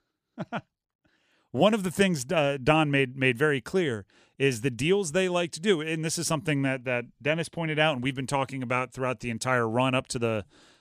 One of the things uh, Don made, made very clear is the deals they like to do. And this is something that, that Dennis pointed out and we've been talking about throughout the entire run up to the,